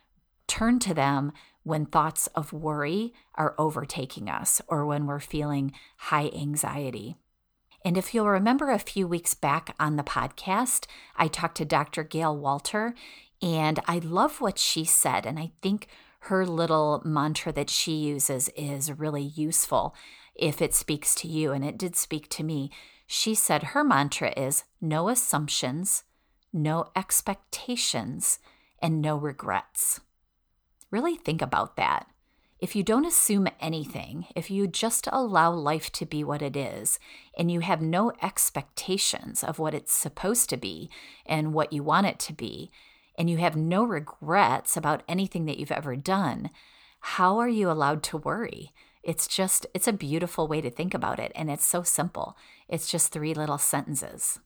turn to them. When thoughts of worry are overtaking us, or when we're feeling high anxiety. And if you'll remember a few weeks back on the podcast, I talked to Dr. Gail Walter, and I love what she said. And I think her little mantra that she uses is really useful if it speaks to you. And it did speak to me. She said her mantra is no assumptions, no expectations, and no regrets. Really think about that. If you don't assume anything, if you just allow life to be what it is, and you have no expectations of what it's supposed to be and what you want it to be, and you have no regrets about anything that you've ever done, how are you allowed to worry? It's just, it's a beautiful way to think about it. And it's so simple. It's just three little sentences